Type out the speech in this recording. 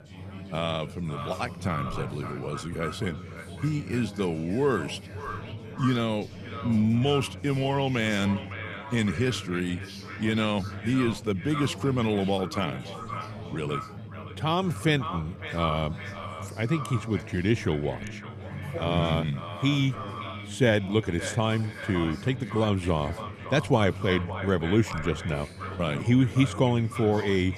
from the Black Times, I believe it was the guy saying he is the worst, you know, most immoral man in history. You know, he is the biggest criminal of all times, really. Tom Fenton, uh, I think he's with Judicial Watch. Uh, mm-hmm. He said, "Look, it, It's time to take the gloves off." That's why I played Revolution just now. Right. He he's calling for a uh,